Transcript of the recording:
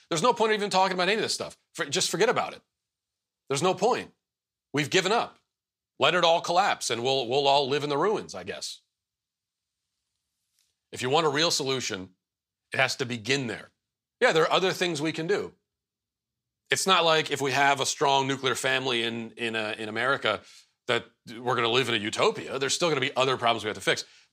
there's no point in even talking about any of this stuff. For, just forget about it. there's no point we've given up. Let it all collapse and we'll, we'll all live in the ruins, I guess. If you want a real solution, it has to begin there. yeah there are other things we can do. It's not like if we have a strong nuclear family in, in, a, in America that we're going to live in a utopia, there's still going to be other problems we have to fix.